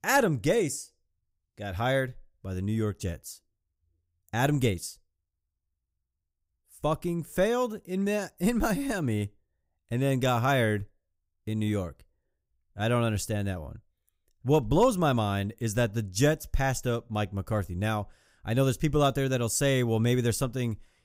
Adam Gase got hired by the New York Jets. Adam Gates. Fucking failed in, Ma- in Miami and then got hired in New York. I don't understand that one. What blows my mind is that the Jets passed up Mike McCarthy. Now, I know there's people out there that'll say, "Well, maybe there's something,